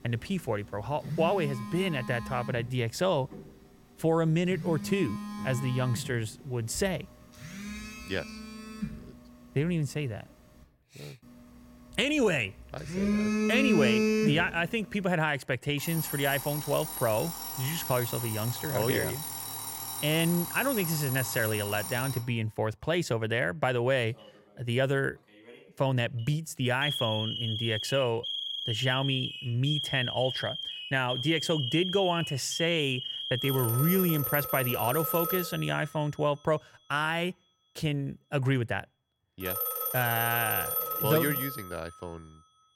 and the P40 Pro. Huawei has been at that top of that DxO for a minute or two, mm-hmm. as the youngsters would say. Yes. They don't even say that. Uh, anyway. I say that. Anyway, the I think people had high expectations for the iPhone 12 Pro. Did you just call yourself a youngster? How'd oh yeah. And I don't think this is necessarily a letdown to be in fourth place over there. By the way, the other phone that beats the iPhone in DXO, the Xiaomi Mi 10 Ultra. Now, DXO did go on to say that they were really impressed by the autofocus on the iPhone 12 Pro. I can agree with that. Yeah. Uh, well, though, you're using the iPhone